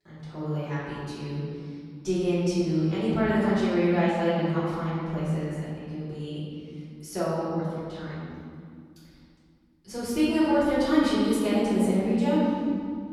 I'm totally happy to dig into any part of the country where you guys live and help find places. I think it would be so worth your time. So, speaking of worth your time, should we just get into this interview, Joe? Uh,